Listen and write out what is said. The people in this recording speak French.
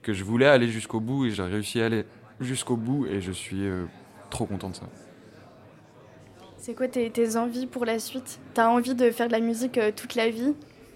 que je voulais aller jusqu'au bout et j'ai réussi à aller. Jusqu'au bout et je suis euh, trop content de ça. C'est quoi tes, tes envies pour la suite T'as envie de faire de la musique euh, toute la vie